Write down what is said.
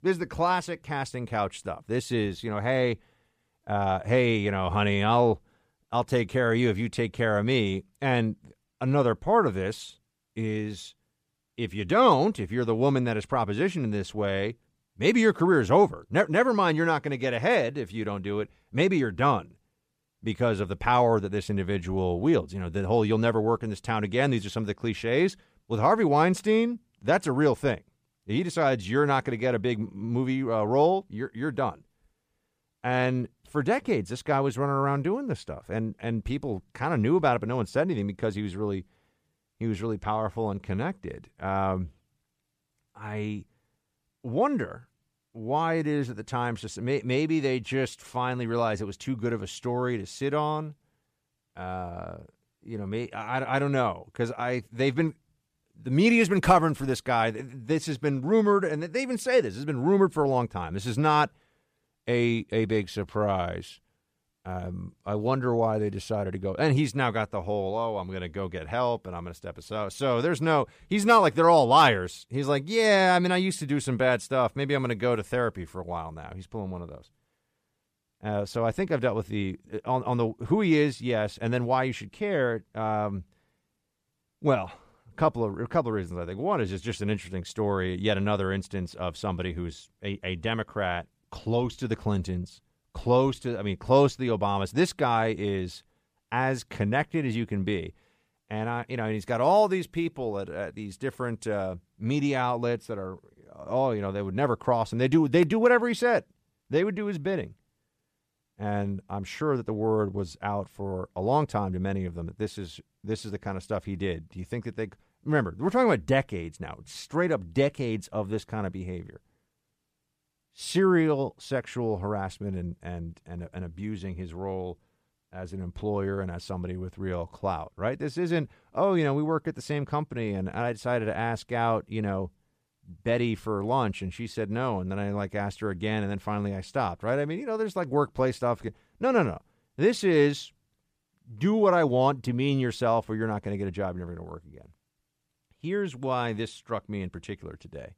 This is the classic casting couch stuff. This is you know, hey, uh, hey, you know, honey, I'll I'll take care of you if you take care of me. And another part of this is. If you don't, if you're the woman that is propositioned in this way, maybe your career is over. Ne- never mind, you're not going to get ahead if you don't do it. Maybe you're done. Because of the power that this individual wields, you know, the whole you'll never work in this town again, these are some of the clichés. With Harvey Weinstein, that's a real thing. He decides you're not going to get a big movie uh, role, you're you're done. And for decades this guy was running around doing this stuff and and people kind of knew about it but no one said anything because he was really he was really powerful and connected. Um, I wonder why it is at the times. Maybe they just finally realized it was too good of a story to sit on. Uh, you know, maybe, I I don't know because I they've been the media has been covering for this guy. This has been rumored, and they even say this, this has been rumored for a long time. This is not a a big surprise. Um, I wonder why they decided to go. And he's now got the whole, oh, I'm going to go get help, and I'm going to step aside. So there's no, he's not like they're all liars. He's like, yeah, I mean, I used to do some bad stuff. Maybe I'm going to go to therapy for a while now. He's pulling one of those. Uh, so I think I've dealt with the on, on the who he is, yes, and then why you should care. Um, well, a couple of a couple of reasons I think one is just just an interesting story, yet another instance of somebody who's a, a Democrat close to the Clintons. Close to, I mean, close to the Obamas. This guy is as connected as you can be, and I, you know, he's got all these people at, at these different uh, media outlets that are, oh, you know, they would never cross, and they do, they do whatever he said. They would do his bidding, and I'm sure that the word was out for a long time to many of them. That this is, this is the kind of stuff he did. Do you think that they remember? We're talking about decades now, straight up decades of this kind of behavior. Serial sexual harassment and and, and and abusing his role as an employer and as somebody with real clout, right? This isn't, oh, you know, we work at the same company and I decided to ask out, you know, Betty for lunch and she said no. And then I like asked her again and then finally I stopped, right? I mean, you know, there's like workplace stuff. No, no, no. This is do what I want, demean yourself or you're not going to get a job, you're never going to work again. Here's why this struck me in particular today.